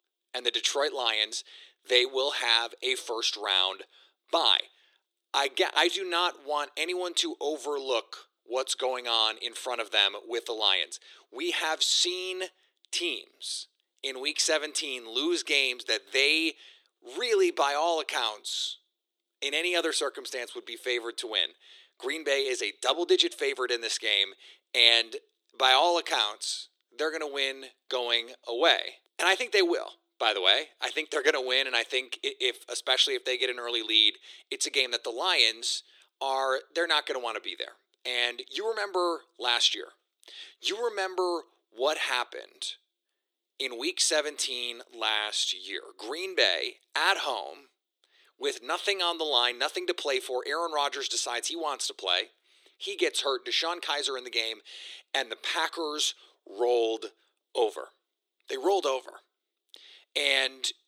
and the Detroit Lions, they will have a first round bye. I get, I do not want anyone to overlook what's going on in front of them with the Lions. We have seen teams in week 17 lose games that they really by all accounts in any other circumstance would be favored to win. Green Bay is a double digit favorite in this game and by all accounts they're going to win going away. And I think they will. By the way, I think they're going to win and I think if especially if they get an early lead, it's a game that the Lions are they're not going to want to be there. And you remember last year. You remember what happened? In week 17 last year, Green Bay at home with nothing on the line, nothing to play for. Aaron Rodgers decides he wants to play. He gets hurt. Deshaun Kaiser in the game, and the Packers rolled over. They rolled over. And